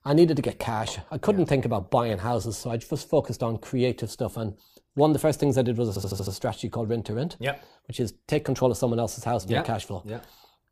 I needed to get cash. I couldn't yeah. think about buying houses, so I just focused on creative stuff. And one of the first things I did was a strategy called Rent to Rent, which is take control of someone else's house and get yep. cash flow. Yep.